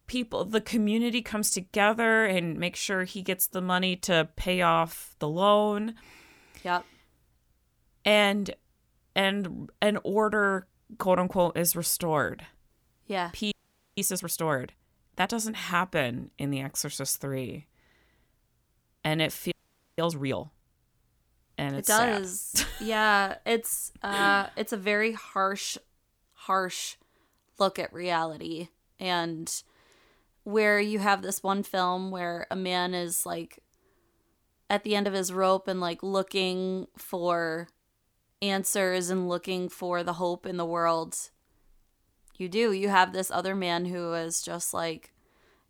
people the community comes together and makes sure he gets the money to pay off the loan yep and and an order quote unquote is restored yeah, peace is restored. That doesn't happen in The Exorcist Three, and it feels real. And it's it does. Sad. Yeah, it's uh, it's a very harsh, harsh look at reality, and where you have this one film where a man is like at the end of his rope and like looking for answers and looking for the hope in the world you do you have this other man who is just like